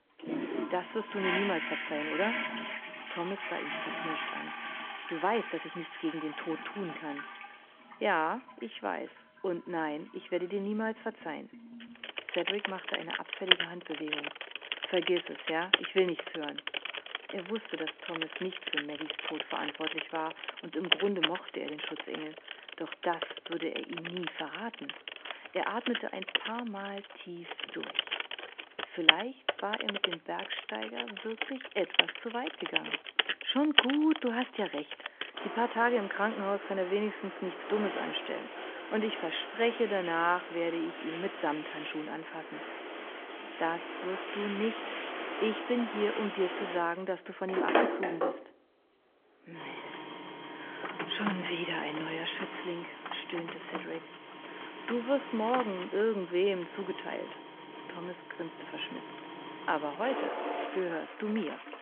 Das wirst du mir niemals verzeihen, oder? Thomas sah ihn zerknirscht an. Du weißt, dass ich nichts gegen den Tod tun kann. Ja, ich weiß. Und nein, ich werde dir niemals verzeihen. Cedric machte eine abfällige Handbewegung. Vergiss es, ja? Ich will nichts hören. Er wusste, dass Thomas nicht für Maggies Tod verantwortlich war und im Grunde mochte er den Schutzengel. Doch das würde er ihm nie verraten. Er atmete ein paar Mal tief durch. Vielleicht war er mit dem Bergsteiger wirklich etwas zu weit gegangen. Schon gut, du hast ja recht. Die paar Tage im Krankenhaus kann er wenigstens nichts Dummes anstellen. Und ich verspreche, danach werde ich ihn mit Samthandschuhen anfassen. Das wirst du nicht. Ich bin hier, um dir zu sagen, dass du von ihm abgezogen bist. Mist. Schon wieder ein neuer Schützling, stöhnte Cedric. Du wirst morgen irgendwem zugeteilt. Thomas grinste verschmitzt. Aber heute gehörst du mir.